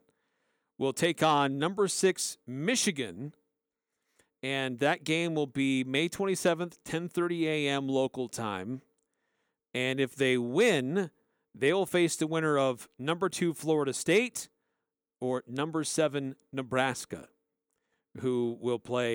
will take on number six michigan and that game will be may 27th 10.30 a.m local time and if they win they will face the winner of number two florida state or number seven Nebraska, who will play